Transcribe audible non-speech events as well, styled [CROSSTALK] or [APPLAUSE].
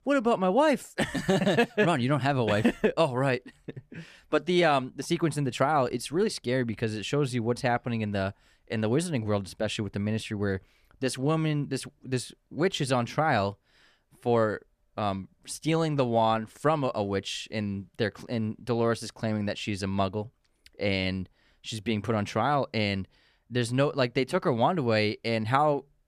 what about my wife, [LAUGHS] Ron? You don't have a wife." [LAUGHS] oh, right. But the um the sequence in the trial, it's really scary because it shows you what's happening in the in the Wizarding world, especially with the Ministry, where this woman this this witch is on trial for. Um, stealing the wand from a, a witch, and they're cl- and Dolores is claiming that she's a muggle, and she's being put on trial. And there's no like they took her wand away. And how